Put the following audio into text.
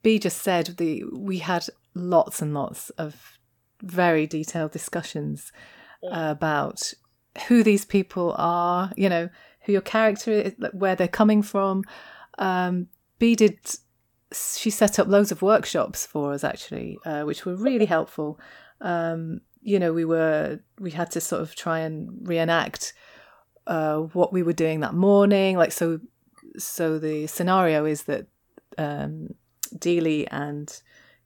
B just said, the we had lots and lots of very detailed discussions uh, about who these people are, you know, who your character is, where they're coming from. Um Bea did she set up loads of workshops for us actually uh, which were really helpful um, you know we were we had to sort of try and reenact uh, what we were doing that morning like so so the scenario is that um, Dealey and